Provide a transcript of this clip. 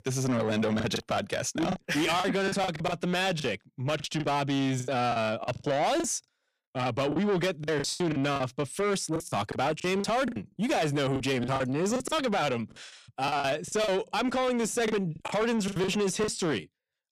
this is an orlando magic podcast now we are going to talk about the magic much to bobby's uh, applause uh, but we will get there soon enough but first let's talk about james harden you guys know who james harden is let's talk about him uh, so i'm calling this segment harden's revisionist history